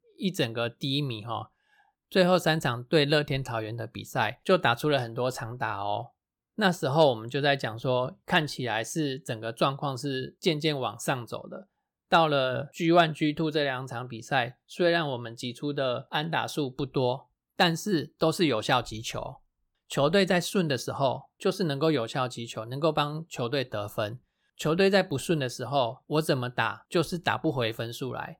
一整个低迷哈、哦，最后三场对乐天桃园的比赛就打出了很多长打哦。那时候我们就在讲说，看起来是整个状况是渐渐往上走的。到了 G One、G Two 这两场比赛，虽然我们挤出的安打数不多。但是都是有效击球，球队在顺的时候就是能够有效击球，能够帮球队得分。球队在不顺的时候，我怎么打就是打不回分数来